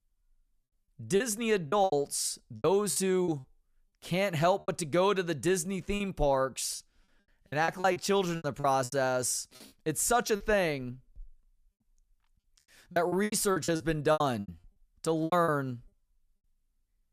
Disney adults... Those who... Can't help but to go to the Disney theme parks... And act like children in the process... It's such a thing... That research has been done to learn